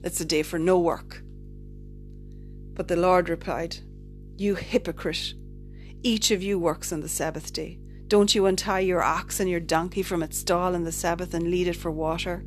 It's a day for no work. But the Lord replied, You hypocrite! Each of you works on the Sabbath day. Don't you untie your ox and your donkey from its stall on the Sabbath and lead it for water?